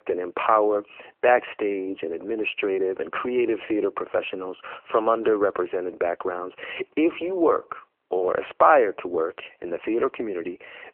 and empower backstage and administrative and creative theater professionals from underrepresented backgrounds. If you work or aspire to work in the theater community,